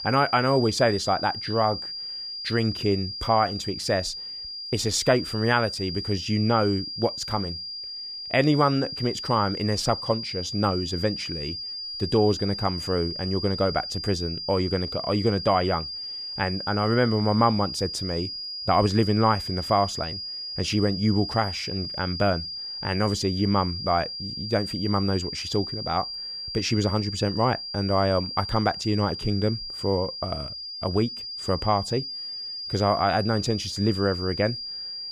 And I I always say this like that drug, drinking, partying to excess, it's escape from reality because you know what's coming. Anyone that commits crime in their subconscious knows eventually. The door's gonna come through, and you're gonna go back to prison, or you're gonna, or you gonna die young? And and I remember my mum once said to me that I was living life in the fast lane, and she went, "You will crash and, and burn." And obviously, your mum, like, you don't think your mum knows what she's talking about, but she was hundred percent right. And I um I come back to United Kingdom for uh, a week for a party, because I, I had no intentions to live ever again,